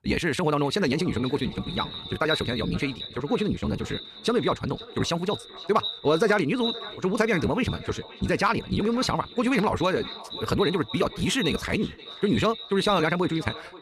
也是生活当中，现在年轻女生跟过去的女生不一样了，就是大家首先要明确一点，就是过去的女生呢，就是相对比较传统，就是相夫教子，对吧？我在家里，女我这无才便是德吗？为什么？就是。你在家里了，你就没有那么多想法了。过去为什么老是说、呃，很多人就是比较敌视那个才女呢？就是女生，就是像梁山伯与祝英台